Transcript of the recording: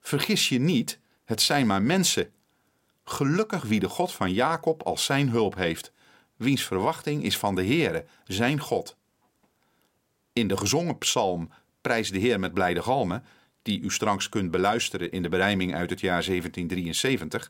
Vergis je niet, het zijn maar mensen. Gelukkig wie de God van Jacob als zijn hulp heeft, wiens verwachting is van de Heere, zijn God. In de gezongen psalm Prijs de Heer met Blijde Galmen, die u straks kunt beluisteren in de berijming uit het jaar 1773,